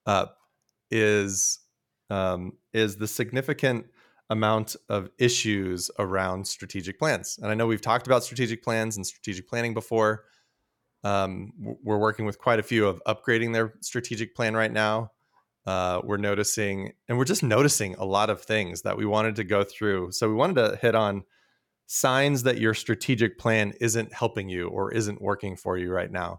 up is um, is the significant amount of issues around strategic plans and i know we've talked about strategic plans and strategic planning before um, we're working with quite a few of upgrading their strategic plan right now uh, we're noticing and we're just noticing a lot of things that we wanted to go through so we wanted to hit on signs that your strategic plan isn't helping you or isn't working for you right now